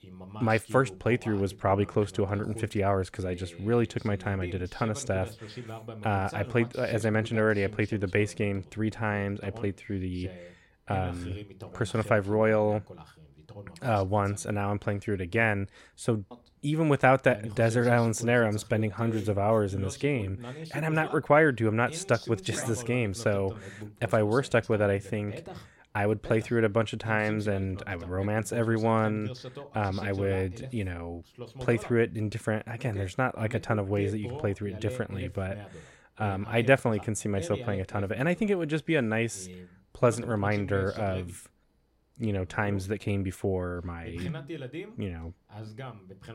my first playthrough was probably close to 150 hours cuz i just really took my time i did a ton of stuff uh, I played, as I mentioned already, I played through the base game three times. I played through the um, Persona Five Royal uh, once, and now I'm playing through it again. So even without that Desert Island scenario, I'm spending hundreds of hours in this game, and I'm not required to. I'm not stuck with just right. this game. So if I were stuck with it, I think I would play through it a bunch of times, and I would romance everyone. Um, I would, you know, play through it in different. Again, there's not like a ton of ways that you can play through it differently, but um, i definitely can see myself playing a ton of it and i think it would just be a nice pleasant reminder of you know times that came before my mm-hmm. you know